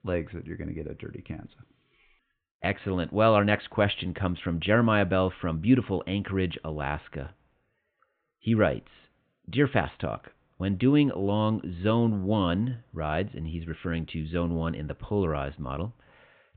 legs that you're going to get a dirty cancer. Excellent. Well, our next question comes from Jeremiah Bell from beautiful Anchorage, Alaska. He writes, Dear Fast Talk, when doing long zone 1 rides and he's referring to zone 1 in the polarized model,